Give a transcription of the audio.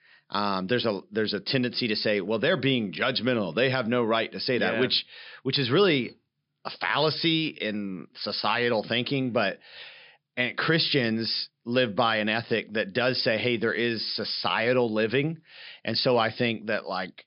um, there's a there's a tendency to say well they're being judgmental they have no right to say that yeah. which which is really a fallacy in societal thinking but and Christians live by an ethic that does say, hey, there is societal living. And so I think that, like,